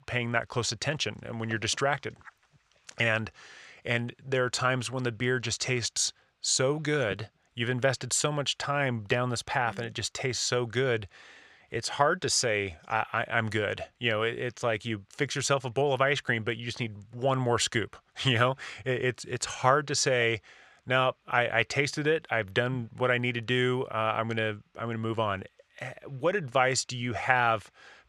paying that close attention and when you're distracted. and and there are times when the beer just tastes so good, you've invested so much time down this path and it just tastes so good. it's hard to say, I, I, I'm good. you know, it, it's like you fix yourself a bowl of ice cream, but you just need one more scoop, you know it, it's it's hard to say, now I, I tasted it, I've done what I need to do uh, I'm gonna I'm gonna move on. What advice do you have